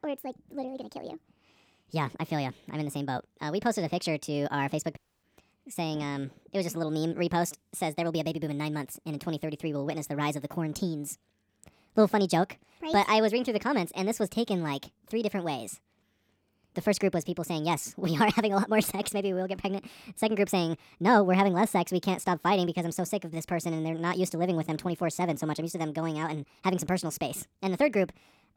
or it's like literally going to kill you. yeah i feel you i'm in the same boat uh, we posted a picture to our facebook page saying um, it was just a little meme repost says there will be a baby boom in nine months and in 2033 we'll witness the rise of the quarantines little funny joke. Right. But I was reading through the comments and this was taken like three different ways. The first group was people saying, Yes, we are having a lot more sex. Maybe we will get pregnant. Second group saying, No, we're having less sex. We can't stop fighting because I'm so sick of this person and they're not used to living with them 24 7 so much. I'm used to them going out and having some personal space. And the third group,